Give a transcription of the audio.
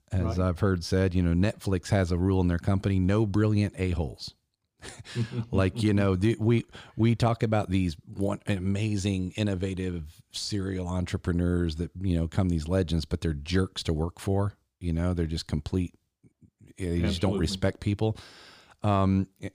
as right. I've heard said, you know, Netflix has a rule in their company, no brilliant a-holes like, you know, the, we, we talk about these one amazing, innovative serial entrepreneurs that, you know, come these legends, but they're jerks to work for, you know, they're just complete, they yeah, just absolutely. don't respect people. Um.